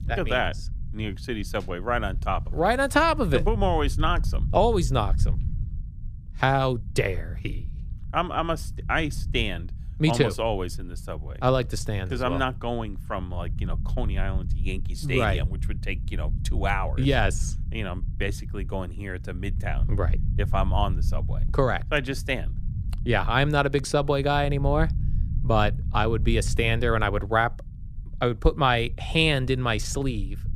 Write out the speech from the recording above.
That Look at that New York City subway right on top of right it. Right on top of the it. The boomer always knocks him. Always knocks him. How dare he? I'm, I'm a st- I am stand Me almost too. always in the subway. I like to stand because I'm well. not going from like, you know, Coney Island to Yankee Stadium, right. which would take, you know, two hours. Yes. You know, I'm basically going here to Midtown. Right. If I'm on the subway. Correct. So I just stand yeah i'm not a big subway guy anymore but i would be a stander and i would wrap i would put my hand in my sleeve